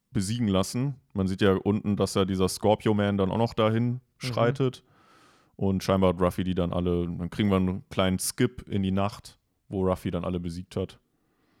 besiegen lassen. Man sieht ja unten, dass ja dieser Scorpio-Man dann auch noch dahin schreitet. Und scheinbar hat Ruffy die dann alle. Dann kriegen wir einen kleinen Skip in die Nacht, wo Ruffy dann alle besiegt hat.